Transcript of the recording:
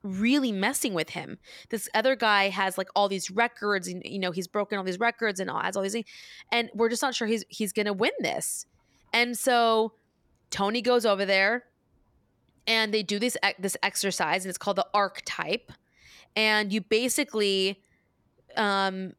Really messing with him. This other guy has like all these records and you know, he's broken all these records and has all these things. And we're just not sure he's he's gonna win this. And so Tony goes over there and they do this this exercise and it's called the archetype. And you basically, um,